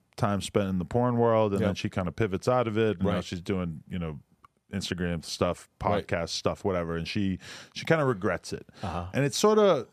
time spent in the porn world and yep. then she kind of pivots out of it and right. now she's doing you know instagram stuff podcast right. stuff whatever and she she kind of regrets it uh-huh. and it's sort of